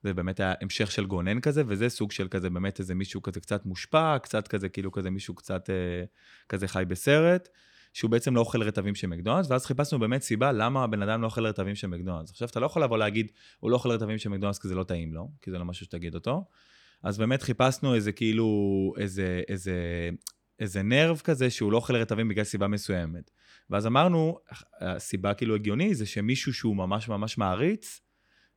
זה באמת היה המשך של גונן כזה, וזה סוג של כזה, באמת איזה מישהו כזה קצת מושפע, קצת כזה, כאילו כזה מישהו קצת, אה, כזה חי בסרט, שהוא בעצם לא אוכל רטבים של מקדונס, ואז חיפשנו באמת סיבה למה הבן אדם לא אוכל רטבים של מקדונס. עכשיו, אתה לא יכול לבוא להגיד, הוא לא אוכל רטבים של מקדונס, כי זה לא טעים לו, לא? כי זה לא משהו שתגיד אותו. אז באמת חיפשנו איזה כאילו, איזה, איזה, איזה, איזה נרב כזה, שהוא לא אוכל רטבים בגלל סיבה מסוימת. ואז אמרנו, הסיבה כאילו הגיוני, זה